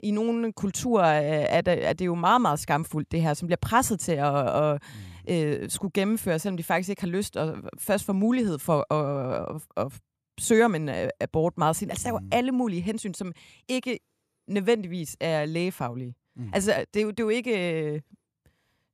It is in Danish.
i nogle kulturer er, der, er det er jo meget, meget skamfuldt, det her, som bliver presset til at, at øh, skulle gennemføre, selvom de faktisk ikke har lyst og først få mulighed for at, at, at søge om en abort meget sin Altså der er jo alle mulige hensyn, som ikke nødvendigvis er lægefaglige. Mm. Altså, det er jo, det er jo ikke... Øh, mm.